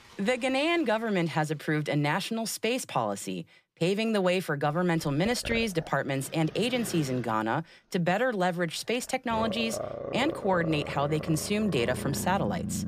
The Ghanaian government has approved a national space policy, paving the way for governmental ministries, departments, and agencies in Ghana to better leverage space technologies. And coordinate how they consume data from satellites.